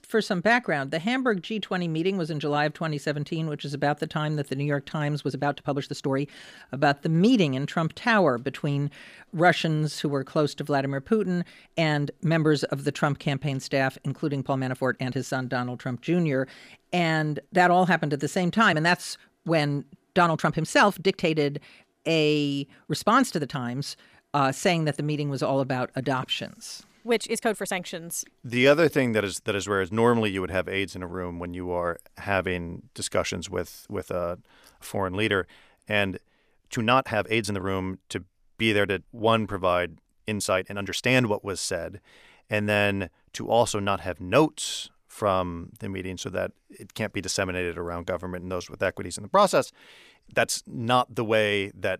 for some background, the Hamburg G20 meeting was in July of 2017, which is about the time that the New York Times was about to publish the story about the meeting in Trump Tower between Russians who were close to Vladimir Putin and members of the Trump campaign staff including Paul Manafort and his son Donald Trump Jr., and that all happened at the same time and that's when Donald Trump himself dictated a response to the Times. Uh, saying that the meeting was all about adoptions. Which is code for sanctions. The other thing that is that is rare is normally you would have aides in a room when you are having discussions with, with a foreign leader. And to not have aides in the room to be there to one, provide insight and understand what was said, and then to also not have notes from the meeting so that it can't be disseminated around government and those with equities in the process. That's not the way that